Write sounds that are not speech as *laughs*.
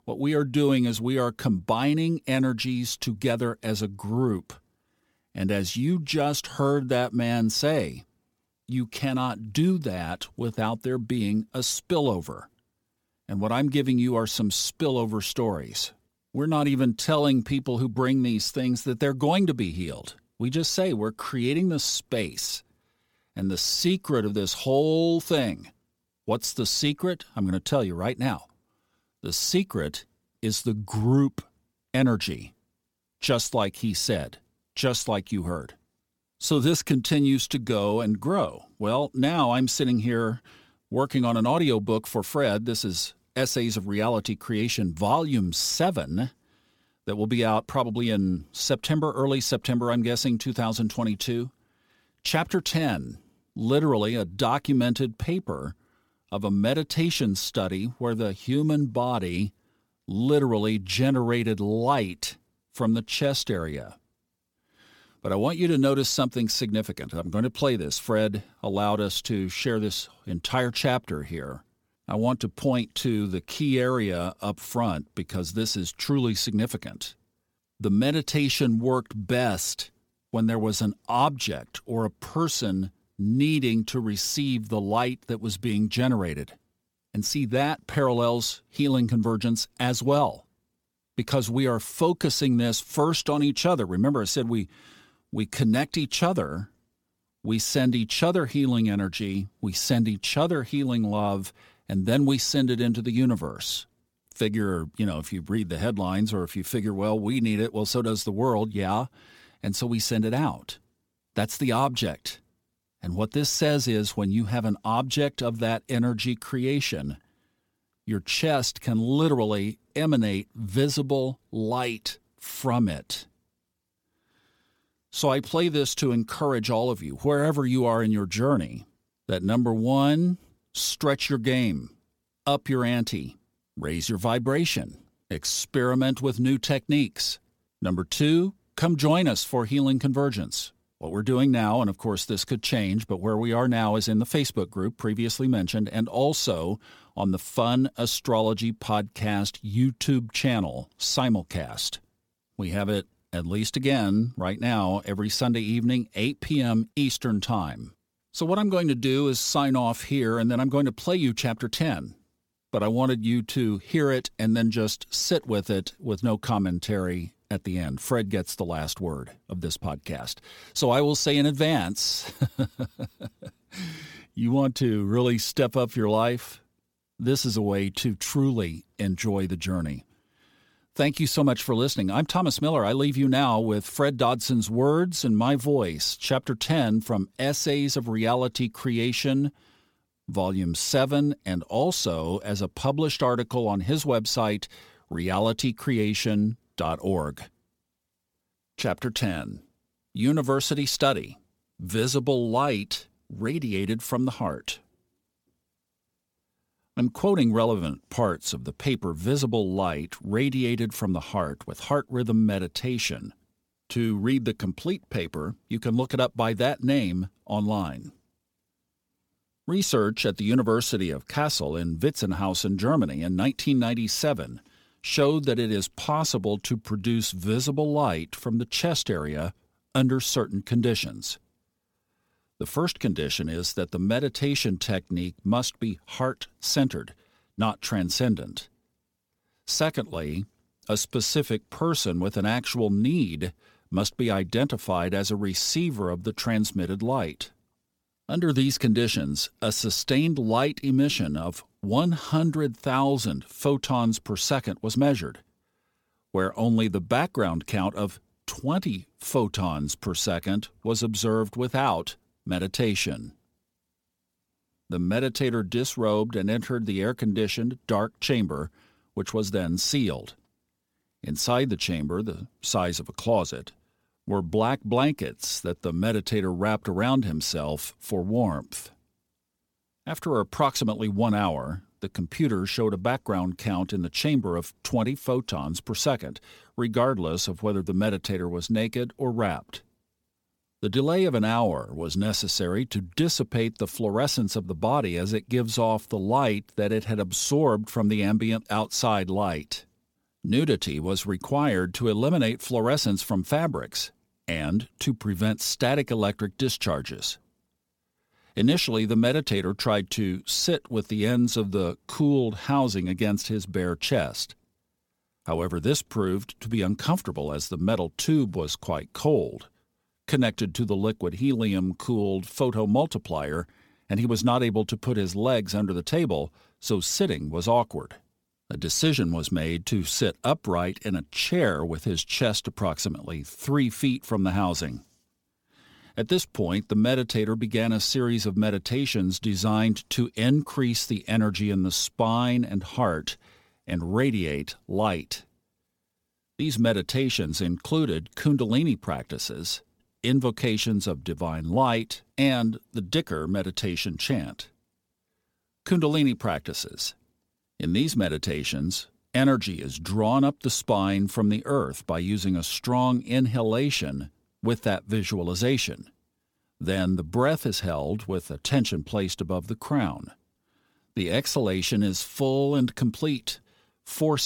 What we are doing is we are combining energies together as a group. And as you just heard that man say, you cannot do that without there being a spillover. And what I'm giving you are some spillover stories. We're not even telling people who bring these things that they're going to be healed. We just say we're creating the space. And the secret of this whole thing what's the secret? I'm going to tell you right now. The secret is the group energy, just like he said. Just like you heard. So this continues to go and grow. Well, now I'm sitting here working on an audiobook for Fred. This is Essays of Reality Creation, Volume 7, that will be out probably in September, early September, I'm guessing, 2022. Chapter 10 literally a documented paper of a meditation study where the human body literally generated light from the chest area. But I want you to notice something significant. I'm going to play this. Fred allowed us to share this entire chapter here. I want to point to the key area up front because this is truly significant. The meditation worked best when there was an object or a person needing to receive the light that was being generated. And see, that parallels healing convergence as well because we are focusing this first on each other. Remember, I said we. We connect each other, we send each other healing energy, we send each other healing love, and then we send it into the universe. Figure, you know, if you read the headlines or if you figure, well, we need it, well, so does the world, yeah. And so we send it out. That's the object. And what this says is when you have an object of that energy creation, your chest can literally emanate visible light from it. So, I play this to encourage all of you, wherever you are in your journey, that number one, stretch your game, up your ante, raise your vibration, experiment with new techniques. Number two, come join us for healing convergence. What we're doing now, and of course, this could change, but where we are now is in the Facebook group previously mentioned, and also on the Fun Astrology Podcast YouTube channel simulcast. We have it. At least again, right now, every Sunday evening, 8 p.m. Eastern Time. So, what I'm going to do is sign off here, and then I'm going to play you chapter 10. But I wanted you to hear it and then just sit with it with no commentary at the end. Fred gets the last word of this podcast. So, I will say in advance *laughs* you want to really step up your life? This is a way to truly enjoy the journey. Thank you so much for listening. I'm Thomas Miller. I leave you now with Fred Dodson's Words and My Voice, Chapter 10 from Essays of Reality Creation, Volume 7, and also as a published article on his website, realitycreation.org. Chapter 10 University Study Visible Light Radiated from the Heart. I'm quoting relevant parts of the paper Visible Light Radiated from the Heart with Heart Rhythm Meditation. To read the complete paper, you can look it up by that name online. Research at the University of Kassel in Witzenhausen, Germany in 1997 showed that it is possible to produce visible light from the chest area under certain conditions. The first condition is that the meditation technique must be heart-centered, not transcendent. Secondly, a specific person with an actual need must be identified as a receiver of the transmitted light. Under these conditions, a sustained light emission of 100,000 photons per second was measured, where only the background count of 20 photons per second was observed without. Meditation. The meditator disrobed and entered the air-conditioned, dark chamber, which was then sealed. Inside the chamber, the size of a closet, were black blankets that the meditator wrapped around himself for warmth. After approximately one hour, the computer showed a background count in the chamber of 20 photons per second, regardless of whether the meditator was naked or wrapped. The delay of an hour was necessary to dissipate the fluorescence of the body as it gives off the light that it had absorbed from the ambient outside light. Nudity was required to eliminate fluorescence from fabrics and to prevent static electric discharges. Initially, the meditator tried to sit with the ends of the cooled housing against his bare chest. However, this proved to be uncomfortable as the metal tube was quite cold connected to the liquid helium cooled photomultiplier and he was not able to put his legs under the table so sitting was awkward a decision was made to sit upright in a chair with his chest approximately 3 feet from the housing at this point the meditator began a series of meditations designed to increase the energy in the spine and heart and radiate light these meditations included kundalini practices invocations of divine light and the dikker meditation chant kundalini practices in these meditations energy is drawn up the spine from the earth by using a strong inhalation with that visualization then the breath is held with attention placed above the crown the exhalation is full and complete